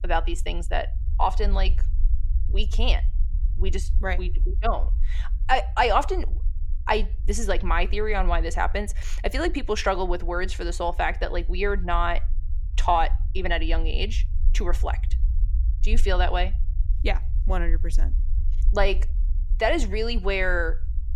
about these things that often like we can't. We just right. we, we don't. I I often I, this is like my theory on why this happens. I feel like people struggle with words for the sole fact that, like, we are not taught, even at a young age, to reflect. Do you feel that way? Yeah, 100%. Like, that is really where